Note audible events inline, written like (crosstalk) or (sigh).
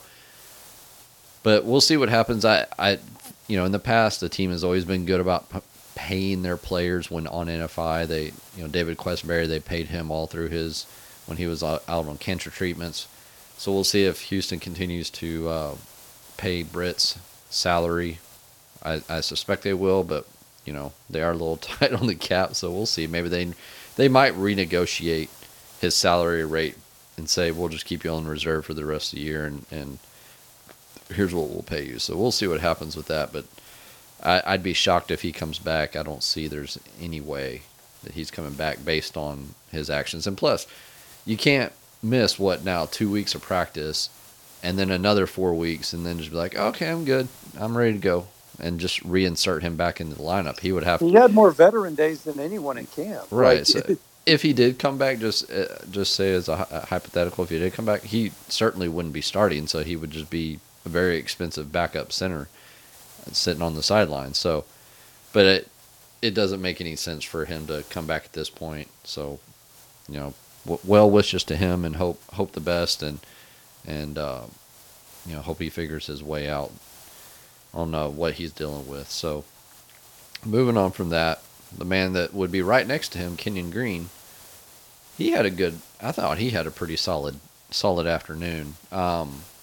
but we'll see what happens. I, I, you know, in the past, the team has always been good about paying their players when on NFI. They, you know, David Questberry, they paid him all through his when he was out on cancer treatments. So we'll see if Houston continues to uh, pay Brit's salary. I, I suspect they will, but. You know they are a little tight on the cap, so we'll see. Maybe they they might renegotiate his salary rate and say we'll just keep you on reserve for the rest of the year, and, and here's what we'll pay you. So we'll see what happens with that. But I, I'd be shocked if he comes back. I don't see there's any way that he's coming back based on his actions. And plus, you can't miss what now two weeks of practice, and then another four weeks, and then just be like, okay, I'm good, I'm ready to go. And just reinsert him back into the lineup. he would have He to, had more veteran days than anyone in camp right so (laughs) if he did come back just uh, just say as a, a hypothetical if he did come back, he certainly wouldn't be starting so he would just be a very expensive backup center uh, sitting on the sidelines so but it it doesn't make any sense for him to come back at this point so you know w- well wishes to him and hope hope the best and and uh, you know hope he figures his way out on uh, what he's dealing with. So, moving on from that, the man that would be right next to him, Kenyon Green. He had a good, I thought he had a pretty solid solid afternoon. Um, you